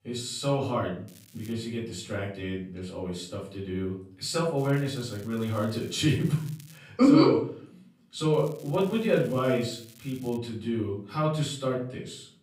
is so hard because you get distracted there's always stuff to do self awareness is like really hard to achieve. so mm-hmm. so what would you advise people to do? How to start this?